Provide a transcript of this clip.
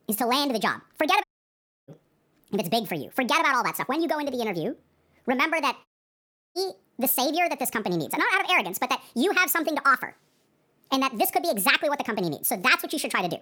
is to land the job forget about you if it's big for you forget about all that stuff when you go into the interview remember that the savior that this company needs not out of arrogance but that you have something to offer and that this could be exactly what the company needs. So that's what you should try to do.